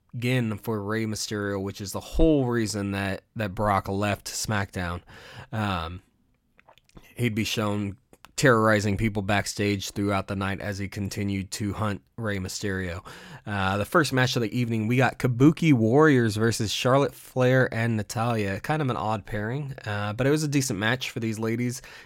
for Rey Mysterio, which is the whole reason that that Brock left SmackDown. Um, he'd be shown terrorizing people backstage throughout the night as he continued to hunt Rey Mysterio. Uh, the first match of the evening, we got Kabuki Warriors versus Charlotte Flair and Natalia. Kind of an odd pairing, uh, but it was a decent match for these ladies.